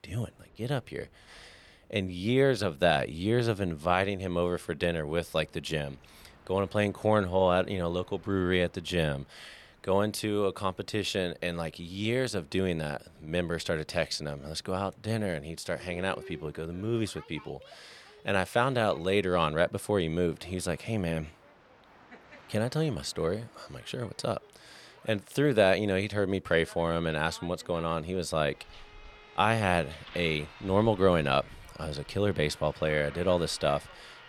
doing? Like get up here." and years of that years of inviting him over for dinner with like the gym going and playing cornhole at you know local brewery at the gym going to a competition and like years of doing that members started texting him let's go out to dinner and he'd start hanging out with people go to the movies with people and i found out later on right before he moved he was like hey man can i tell you my story i'm like sure what's up and through that you know he'd heard me pray for him and ask him what's going on he was like i had a normal growing up i was a killer baseball player i did all this stuff